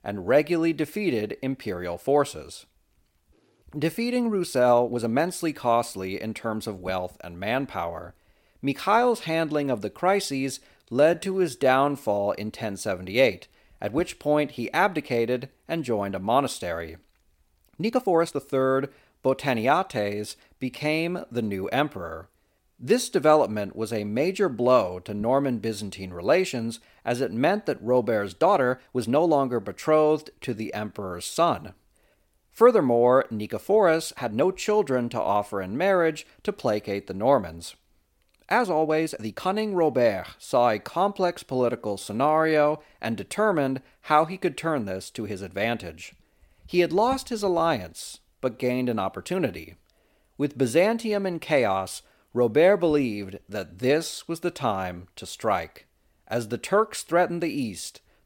and regularly defeated imperial forces. Defeating Roussel was immensely costly in terms of wealth and manpower. Mikhail's handling of the crises led to his downfall in 1078, at which point he abdicated and joined a monastery. Nikephorus III Botaniates became the new emperor. This development was a major blow to Norman Byzantine relations as it meant that Robert's daughter was no longer betrothed to the Emperor's son. Furthermore, Nicephorus had no children to offer in marriage to placate the Normans. As always, the cunning Robert saw a complex political scenario and determined how he could turn this to his advantage. He had lost his alliance, but gained an opportunity. With Byzantium in chaos, Robert believed that this was the time to strike. As the Turks threatened the East,